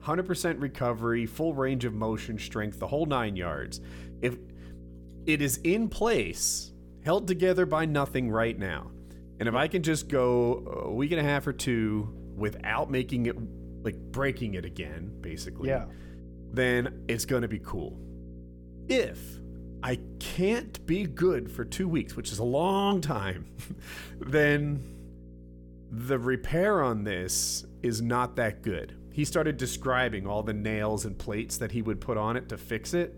100% recovery, full range of motion, strength, the whole nine yards. If it is in place, held together by nothing right now, and if yeah. I can just go a week and a half or two without making it like breaking it again, basically, yeah. then it's going to be cool. If i can't be good for two weeks which is a long time then the repair on this is not that good he started describing all the nails and plates that he would put on it to fix it